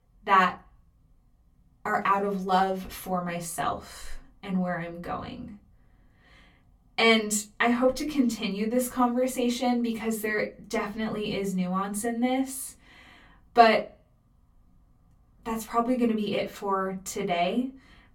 that are out of love for myself and where I'm going and i hope to continue this conversation because there definitely is nuance in this but that's probably going to be it for today